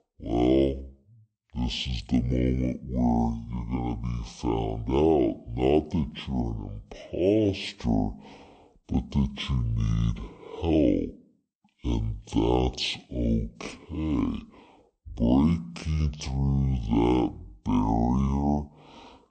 Well, this is the moment where you're going to be found out. Not that you're an imposter, but that you need help. And that's okay. Breaking through that barrier,